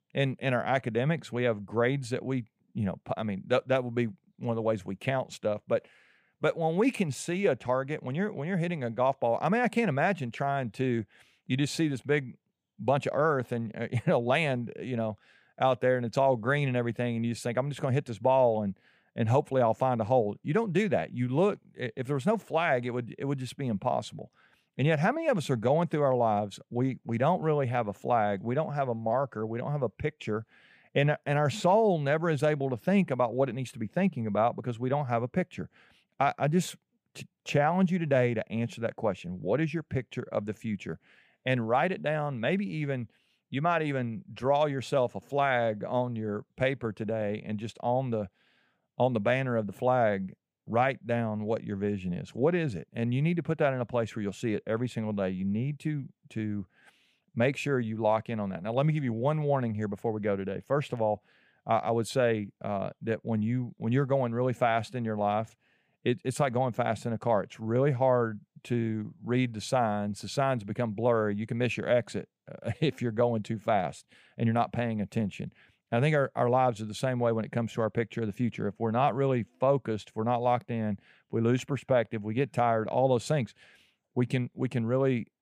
in, in our academics we have grades that we you know I mean th- that would be one of the ways we count stuff but but when we can see a target when you're when you're hitting a golf ball I mean I can't imagine trying to you just see this big Bunch of earth and uh, you know land you know out there and it's all green and everything and you just think I'm just going to hit this ball and and hopefully I'll find a hole. You don't do that. You look if there was no flag it would it would just be impossible. And yet how many of us are going through our lives we we don't really have a flag. We don't have a marker. We don't have a picture. And, and our soul never is able to think about what it needs to be thinking about because we don't have a picture. I I just t- challenge you today to answer that question. What is your picture of the future? And write it down. Maybe even you might even draw yourself a flag on your paper today, and just on the on the banner of the flag, write down what your vision is. What is it? And you need to put that in a place where you'll see it every single day. You need to to make sure you lock in on that. Now, let me give you one warning here before we go today. First of all, uh, I would say uh, that when you when you're going really fast in your life, it's like going fast in a car. It's really hard. To read the signs, the signs become blurry. You can miss your exit uh, if you're going too fast and you're not paying attention. And I think our, our lives are the same way when it comes to our picture of the future. If we're not really focused, if we're not locked in, if we lose perspective, we get tired. All those things we can we can really